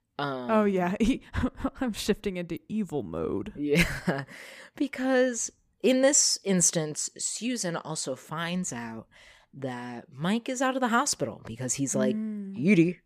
oh yeah he, i'm shifting into evil mode yeah because in this instance susan also finds out that mike is out of the hospital because he's like mm. edie